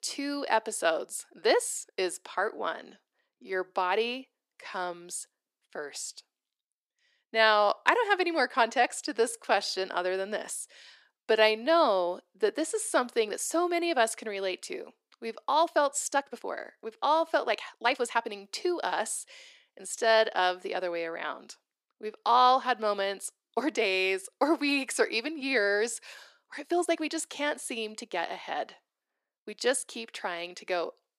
two episodes. This is part 1. Your body comes first. Now, I don't have any more context to this question other than this. But I know that this is something that so many of us can relate to. We've all felt stuck before. We've all felt like life was happening to us Instead of the other way around, we've all had moments or days or weeks or even years where it feels like we just can't seem to get ahead. We just keep trying to go